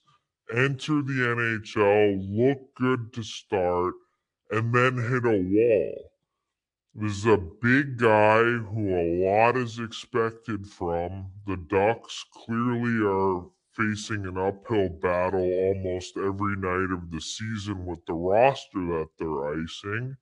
enter the NHL, look good to start, and then hit a wall. This is a big guy who a lot is expected from. The Ducks clearly are facing an uphill battle almost every night of the season with the roster that they're icing.